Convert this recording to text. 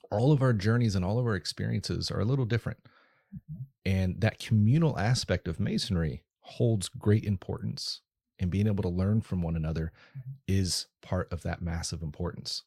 all of our journeys and all of our experiences are a little different. And that communal aspect of masonry holds great importance. And being able to learn from one another is part of that massive importance